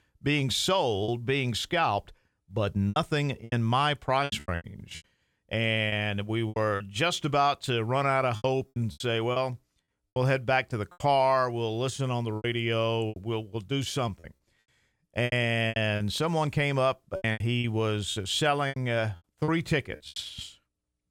being sold, being scalped, but nothing in my price range. And we were just about to run out of hope and say, well, we'll head back to the car. We'll listen on the radio. We'll, we'll do something. And someone came up and he was selling uh, three tickets.